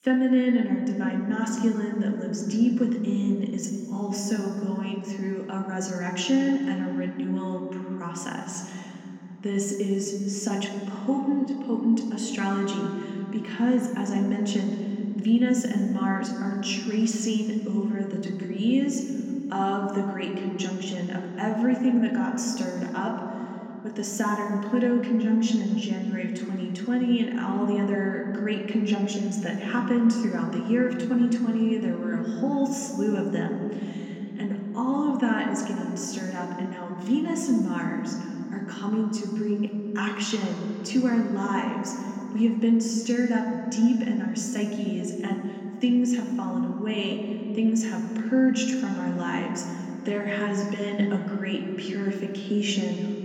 feminine and our divine masculine that lives deep within is also going through a resurrection and a renewal process. This is such potent, potent astrology because, as I mentioned, Venus and Mars are tracing over the degrees of the Great Conjunction of everything that got stirred up with the Saturn Pluto Conjunction in January of 2020 and all the other great conjunctions that happened throughout the year of 2020. There were a whole slew of them, and all of that is getting stirred up. And now, Venus and Mars. Are coming to bring action to our lives. We have been stirred up deep in our psyches and things have fallen away. Things have purged from our lives. There has been a great purification